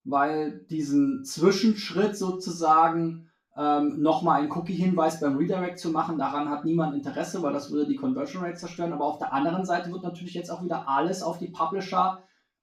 weil diesen Zwischenschritt sozusagen ähm, noch mal einen Cookie Hinweis beim Redirect zu machen, daran hat niemand Interesse, weil das würde die Conversion Rates zerstören. Aber auf der anderen Seite wird natürlich jetzt auch wieder alles auf die Publisher